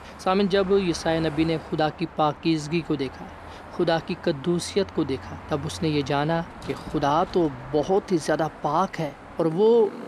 سامن جب یسائی نبی نے خدا کی پاکیزگی کو دیکھا خدا کی قدوسیت کو دیکھا تب اس نے یہ جانا کہ خدا تو بہت ہی زیادہ پاک ہے اور وہ